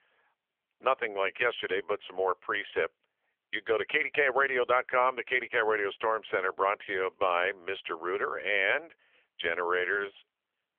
nothing like yesterday, but some more precip. You go to KDKRadio.com, the KDK Radio Storm Center, brought to you by Mr. Reuter and Generators